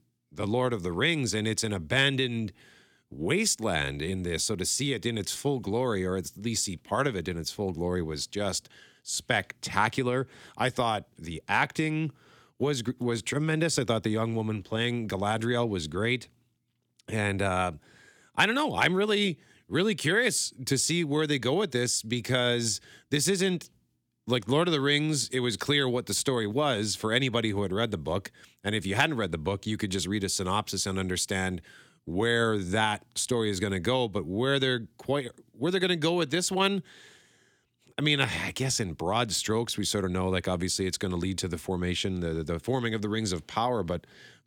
the Lord of the Rings, and it's an abandoned wasteland in this. So to see it in its full glory, or at least see part of it in its full glory, was just spectacular. I thought the acting was was tremendous. I thought the young woman playing Galadriel was great, and uh, I don't know. I'm really really curious to see where they go with this because this isn't. Like Lord of the Rings, it was clear what the story was for anybody who had read the book. And if you hadn't read the book, you could just read a synopsis and understand where that story is gonna go. But where they're quite where they're gonna go with this one, I mean, I guess in broad strokes, we sort of know, like obviously it's gonna lead to the formation, the the forming of the rings of power, but